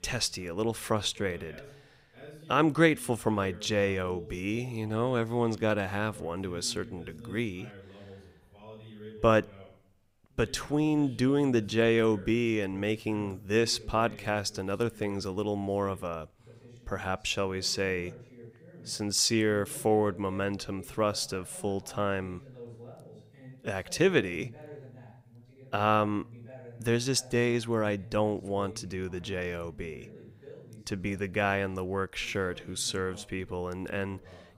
testy, a little frustrated. I'm grateful for my JOB. You know, everyone's got to have one to a certain degree. But between doing the JOB and making this podcast and other things a little more of a, perhaps, shall we say, sincere forward momentum thrust of full time activity, um, there's just days where I don't want to do the JOB. To be the guy in the work shirt who serves people and and